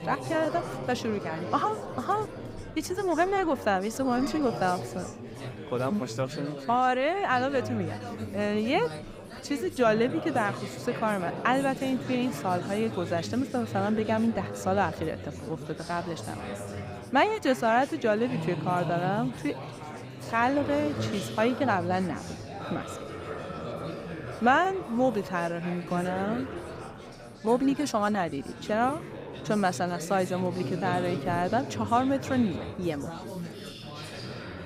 کردم و شروع کردیم آها آها یه, مهم یه مهم م... چیز مهم نگفتم یه چیز مهم چی گفتم خودم مشتاق شدم آره الان بهتون میگم یه چیز جالبی که در خصوص کارم البته این توی این سالهای گذشته مثل مثلا بگم این ده سال اخیر اتفاق قبلش نبوده من یه جسارت جالبی توی کار دارم توی خلق چیزهایی که قبلا نبوده مثلا من مبل طراحی میکنم مبلی که شما ندیدید چرا؟ چون مثلا سایز مبلی که طراحی کردم چهار متر و نیمه یه موبیل